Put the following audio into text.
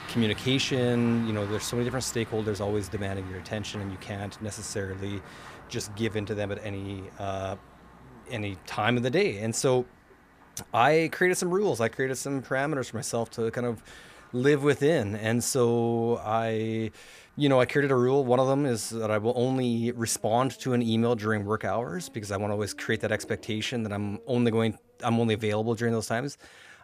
Um, you know, there's so many different stakeholders always demanding your attention, and you can't necessarily just give in to them at any uh, any time of the day. And so. I created some rules. I created some parameters for myself to kind of live within. And so I, you know, I created a rule. One of them is that I will only respond to an email during work hours because I want to always create that expectation that I'm only going, I'm only available during those times.